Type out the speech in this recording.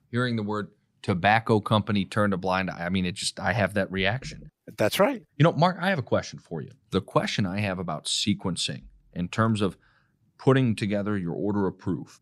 hearing the word tobacco company turned a blind eye. I mean, it just, I have that reaction. That's right. You know, Mark, I have a question for you. The question I have about sequencing in terms of, putting together your order of proof